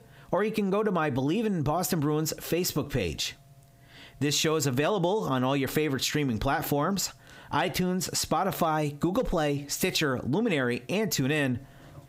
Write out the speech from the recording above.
or you can go to my believe in boston bruins facebook page this show is available on all your favorite streaming platforms itunes spotify google play stitcher luminary and tune in